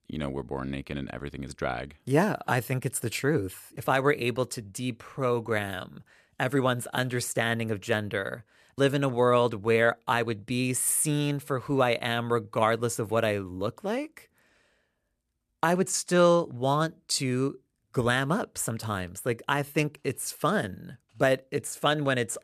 you know we're born naked and everything is drag yeah i think it's the truth if i were able to deprogram Everyone's understanding of gender, live in a world where I would be seen for who I am regardless of what I look like, I would still want to glam up sometimes. Like I think it's fun, but it's fun when it's